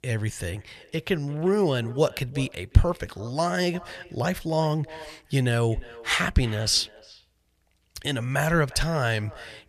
everything it can ruin what could be a perfect life lifelong you know happiness in a matter of time